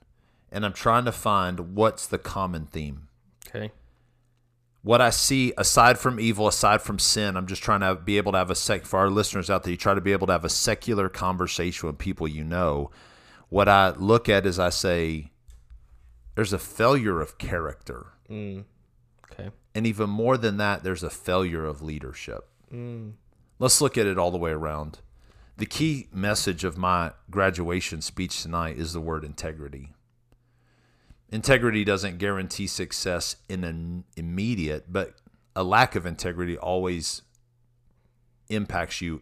and I'm trying to find what's the common theme. Okay. What I see aside from evil, aside from sin, I'm just trying to be able to have a sec- for our listeners out there, you try to be able to have a secular conversation with people you know. What I look at is I say, There's a failure of character. Mm. Okay. And even more than that, there's a failure of leadership. Mm. Let's look at it all the way around. The key message of my graduation speech tonight is the word integrity. Integrity doesn't guarantee success in an immediate, but a lack of integrity always impacts you